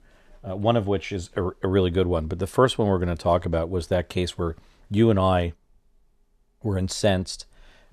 uh, one of which is a, r- a really good one. But the first one we're going to talk about was that case where you and I were incensed.